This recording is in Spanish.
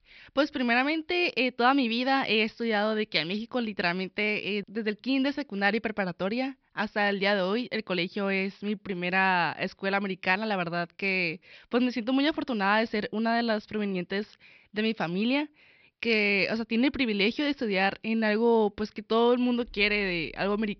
Pues primeramente eh, toda mi vida he estudiado de que en México literalmente eh, desde el quinto secundaria y preparatoria hasta el día de hoy el colegio es mi primera escuela americana la verdad que pues me siento muy afortunada de ser una de las provenientes de mi familia que o sea, tiene el privilegio de estudiar en algo pues que todo el mundo quiere de algo